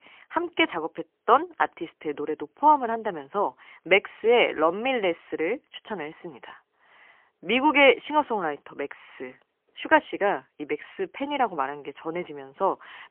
함께 작업했던 아티스트의 노래도 포함을 한다면서 맥스의 런밀레스를 추천을 했습니다. 미국의 싱어송라이터 맥스. 슈가가 씨이 맥스 팬이라고 말한 게 전해지면서